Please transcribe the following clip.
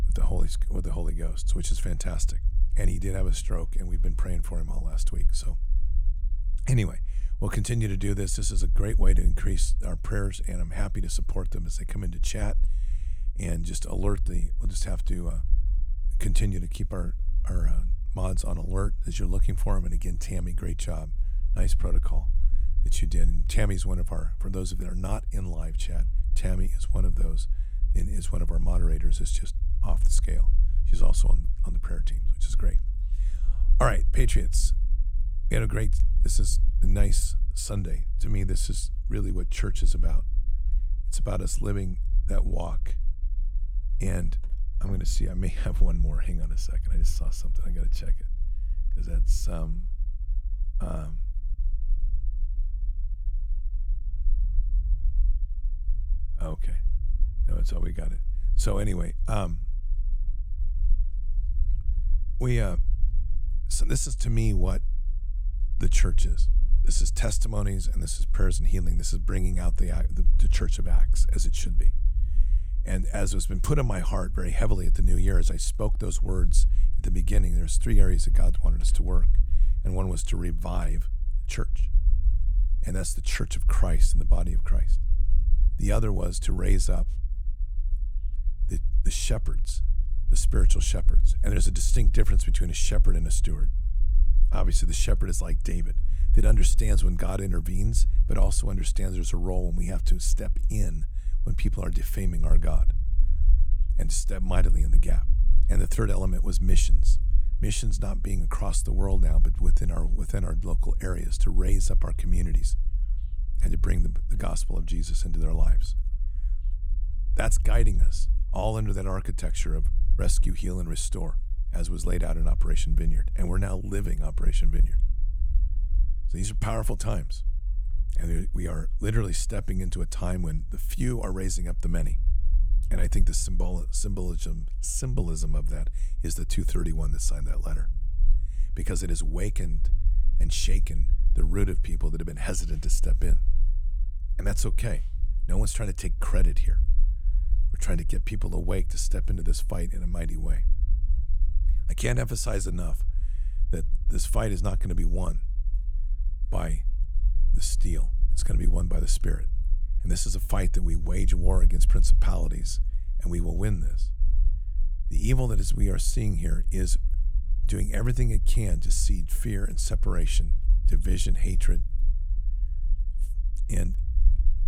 with the Holy with the Holy Ghost which is fantastic and he did have a stroke, and we've been praying for him all last week. So, anyway, we'll continue to do this. This is a great way to increase our prayers, and I'm happy to support them as they come into chat and just alert the. We'll just have to uh, continue to keep our, our uh, mods on alert as you're looking for them. And again, Tammy, great job. Nice protocol that you did. And Tammy's one of our, for those of you that are not in live chat, Tammy is one of those and is one of our moderators. It's just off the scale. She's also on on the prayer teams, which is great. All right, patriots, we had a great. This is a nice Sunday to me. This is really what church is about. It's about us living that walk. And I'm going to see. I may have one more. Hang on a second. I just saw something. I got to check it because that's um, um Okay, no, that's all we got. It. So anyway, um. We, uh, so this is to me what the church is. This is testimonies and this is prayers and healing. This is bringing out the, the, the church of Acts as it should be. And as it's been put in my heart very heavily at the New Year, as I spoke those words at the beginning, there's three areas that God wanted us to work. And one was to revive the church. And that's the church of Christ and the body of Christ. The other was to raise up the, the shepherds, the spiritual shepherds, and there's a distinct difference between a shepherd and a steward. Obviously, the shepherd is like David, that understands when God intervenes, but also understands there's a role when we have to step in when people are defaming our God, and to step mightily in the gap. And the third element was missions, missions not being across the world now, but within our within our local areas to raise up our communities, and to bring the, the gospel of Jesus into their lives. That's guiding us all under that architecture of rescue heal and restore as was laid out in Operation Vineyard and we're now living Operation Vineyard. So these are powerful times. And we are literally stepping into a time when the few are raising up the many. And I think the symbol symbolism, symbolism of that is the 231 that signed that letter because it has wakened and shaken the root of people that have been hesitant to step in. And that's okay. No one's trying to take credit here. We're trying to get people awake to step into this fight in a mighty way. I can't emphasize enough that this fight is not going to be won by the steel. It's going to be won by the spirit. And this is a fight that we wage war against principalities, and we will win this. The evil that is, we are seeing here is doing everything it can to seed fear and separation, division, hatred, and.